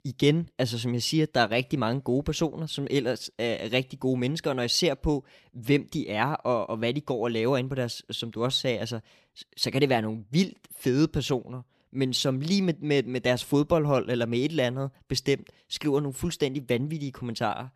Igen, altså som jeg siger, der er rigtig mange gode personer, som ellers er rigtig gode mennesker. Og når jeg ser på, hvem de er og, og hvad de går og laver ind på deres, som du også sagde, altså, så kan det være nogle vildt fede personer, men som lige med, med, med deres fodboldhold eller med et eller andet bestemt skriver nogle fuldstændig vanvittige kommentarer.